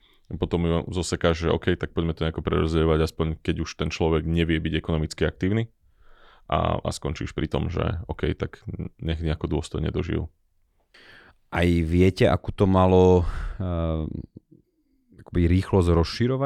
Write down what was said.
potom ju že okej, okay, tak poďme to nejako aspoň keď už ten človek nevie byť ekonomicky aktívny a, a skončíš pri tom, že okej, okay, tak nech nejako dôstojne dožijú. Aj viete, ako to malo uh, akoby rýchlosť